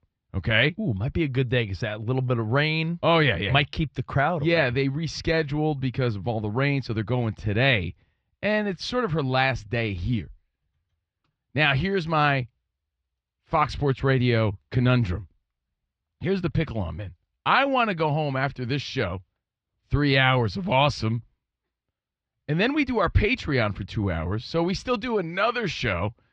Okay, ooh, might be a good day. Cause that little bit of rain, oh yeah, yeah, might keep the crowd. Away. Yeah, they rescheduled because of all the rain, so they're going today. And it's sort of her last day here. Now, here's my Fox Sports Radio conundrum. Here's the pickle I'm in. I want to go home after this show. Three hours of awesome. And then we do our Patreon for two hours. So we still do another show,